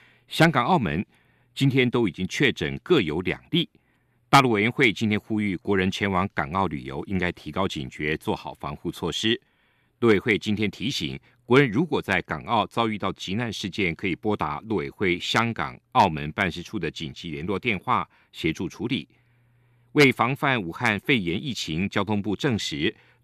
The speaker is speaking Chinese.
，香港、澳门今天都已经确诊各有两例。大陆委员会今天呼吁国人前往港澳旅游，应该提高警觉，做好防护措施。陆委会今天提醒国人，如果在港澳遭遇到急难事件，可以拨打陆委会香港、澳门办事处的紧急联络电话协助处理。为防范武汉肺炎疫情，交通部证实